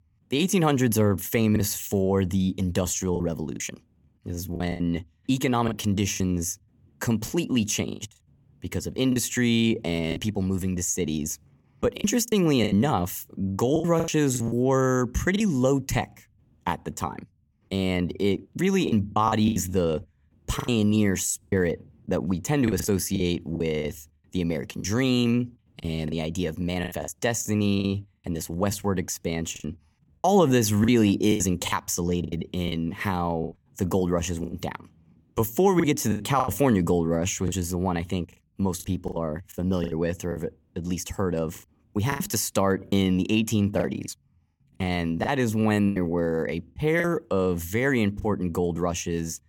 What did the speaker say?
the 1800s are famous for the Industrial Revolution. This is when economic conditions completely changed because of industry and people moving to cities. But interestingly enough, gold rushes were pretty low tech at the time. And it really embodies the pioneer spirit that we tend to associate with the American dream. And the idea of manifest destiny and this westward expansion. All of this really is encapsulated in how the gold rushes went down. Before we get to the California gold rush, which is the one I think most people are familiar with or have at least heard of, we have to start in the 1830s. And that is when there were a pair of very important gold rushes